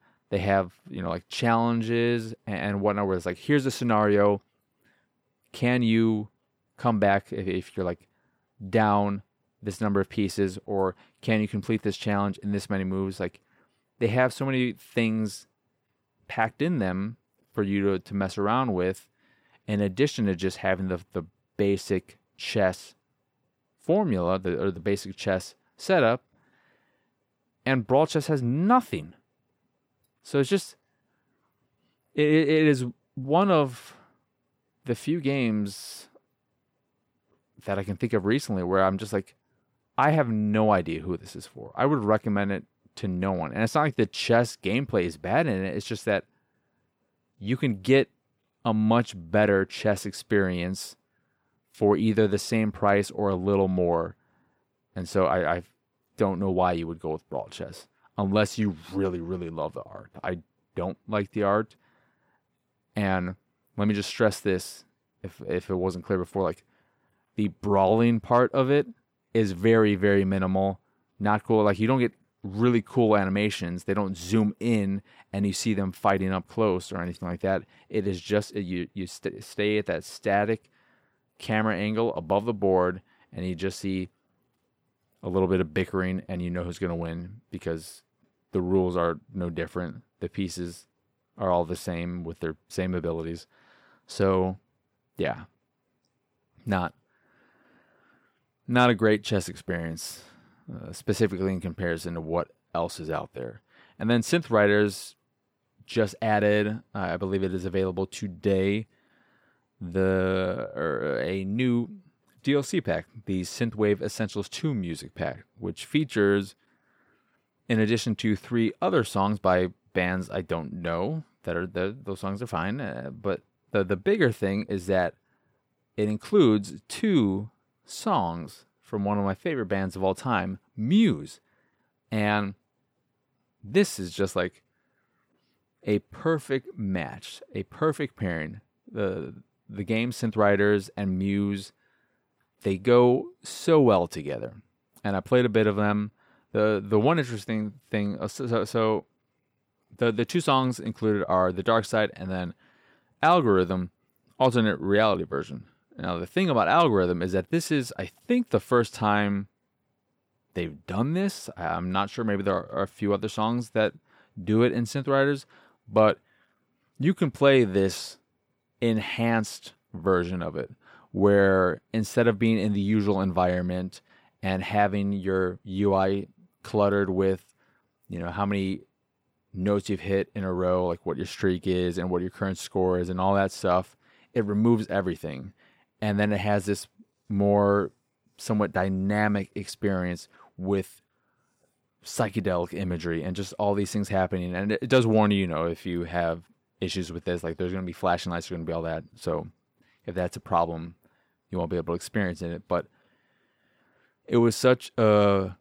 they have you know like challenges and whatnot where it's like here's a scenario can you come back if, if you're like down this number of pieces or can you complete this challenge in this many moves like they have so many things packed in them for you to, to mess around with in addition to just having the, the basic Chess formula the, or the basic chess setup, and Brawl Chess has nothing, so it's just it, it is one of the few games that I can think of recently where I'm just like, I have no idea who this is for. I would recommend it to no one. And it's not like the chess gameplay is bad in it, it's just that you can get a much better chess experience. For either the same price or a little more, and so I, I don't know why you would go with brawl chess unless you really really love the art. I don't like the art, and let me just stress this: if, if it wasn't clear before, like the brawling part of it is very very minimal, not cool. Like you don't get really cool animations. They don't zoom in and you see them fighting up close or anything like that. It is just you you st- stay at that static camera angle above the board and you just see a little bit of bickering and you know who's going to win because the rules are no different the pieces are all the same with their same abilities so yeah not not a great chess experience uh, specifically in comparison to what else is out there and then synth riders just added uh, i believe it is available today the or a new DLC pack the synthwave essentials 2 music pack which features in addition to 3 other songs by bands i don't know that are the those songs are fine uh, but the the bigger thing is that it includes 2 songs from one of my favorite bands of all time muse and this is just like a perfect match a perfect pairing the the game Synth Riders and Muse, they go so well together, and I played a bit of them. the The one interesting thing, so, so the the two songs included are "The Dark Side" and then "Algorithm," alternate reality version. Now, the thing about Algorithm is that this is, I think, the first time they've done this. I'm not sure. Maybe there are a few other songs that do it in Synth Riders, but you can play this. Enhanced version of it where instead of being in the usual environment and having your UI cluttered with, you know, how many notes you've hit in a row, like what your streak is and what your current score is and all that stuff, it removes everything. And then it has this more somewhat dynamic experience with psychedelic imagery and just all these things happening. And it does warn you, you know, if you have issues with this like there's going to be flashing lights there's going to be all that so if that's a problem you won't be able to experience it but it was such a